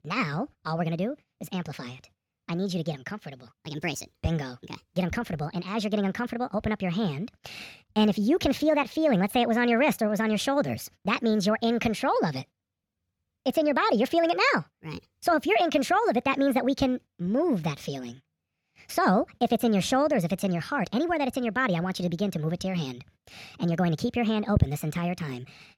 Now, all we're going to do is amplify it. I need you to get uncomfortable. Like embrace it. Bingo. Okay. Get uncomfortable. And as you're getting uncomfortable, open up your hand. And if you can feel that feeling, let's say it was on your wrist or it was on your shoulders, that means you're in control of it. It's in your body. You're feeling it now. Right. So if you're in control of it, that means that we can move that feeling. So if it's in your shoulders, if it's in your heart, anywhere that it's in your body, I want you to begin to move it to your hand. And you're going to keep your hand open this entire time.